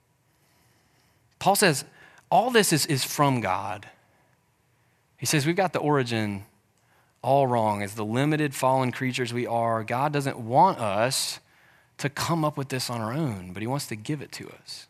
Paul says, "All this is, is from God." He says, "We've got the origin all wrong as the limited, fallen creatures we are. God doesn't want us. To come up with this on our own, but he wants to give it to us.